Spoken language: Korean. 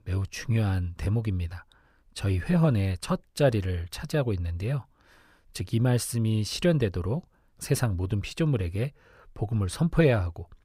매우 중요한 대목입니다. 저희 회원의첫 자리를 차지하고 있는데요. 즉이 말씀이 실현되도록 세상 모든 피조물에게 복음을 선포해야 하고